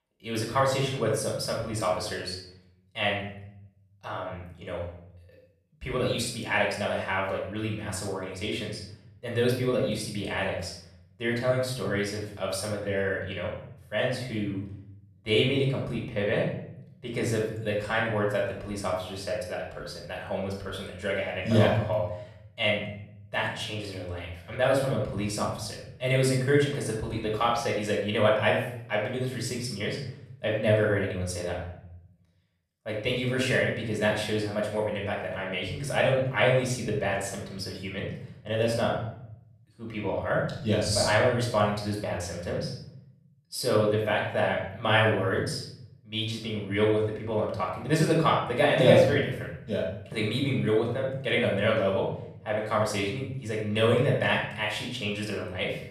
it was a conversation with some some police officers, and um, you know people that used to be addicts now that have like really massive organizations. And those people that used to be addicts, they were telling stories of, of some of their, you know, friends who they made a complete pivot because of the kind words that the police officer said to that person, that homeless person, that drug addict, yeah. the alcohol. And that changes their life. I and mean, that was from a police officer. And it was encouraging because the police, the cop said he's like, you know what? I've I've been doing this for sixteen years. I've never heard anyone say that. Like, thank you for sharing because that shows how much more of an impact that I'm making because I don't I only see the bad symptoms of humans. I know that's not Who people are. Yes. But I'm only responding to those bad symptoms. So the fact that my words, me just being real with the people I'm talking to, this is the cop, the guy, and the guy's very different. Yeah. Like me being real with them, getting on their level, having conversation, he's like, knowing that that actually changes their life